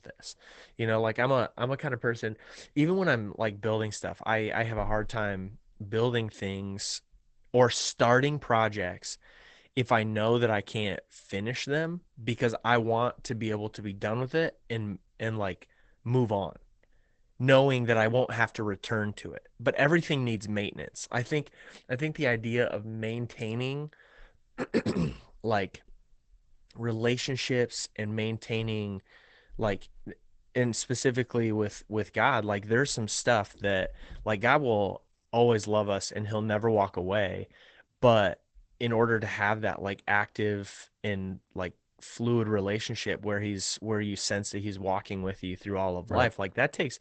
this you know like i'm a i'm a kind of person even when i'm like building stuff i i have a hard time building things or starting projects if i know that i can't finish them because i want to be able to be done with it and and like move on knowing that I won't have to return to it. But everything needs maintenance. I think I think the idea of maintaining like relationships and maintaining like and specifically with with God, like there's some stuff that like God will always love us and he'll never walk away, but in order to have that like active and like fluid relationship where he's where you sense that he's walking with you through all of right. life like that takes